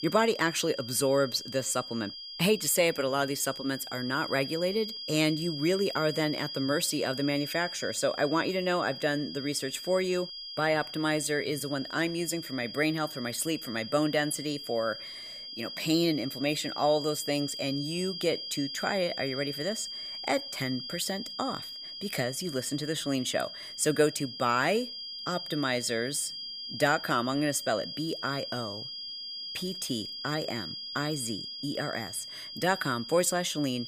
your body actually absorbs this supplement. I hate to say it, but a lot of these supplements are not regulated and you really are then at the mercy of the manufacturer. So I want you to know I've done the research for you. Bioptimizer is the one that I'm using for my brain health, for my sleep, for my bone density, for... You know, pain and inflammation, all those things. And you get to try it. Are you ready for this? At 10% off because you listen to the Chalene show. So go to buyoptimizers.com. I'm going to spell it B I O P T I M I Z E R S.com forward slash Chalene.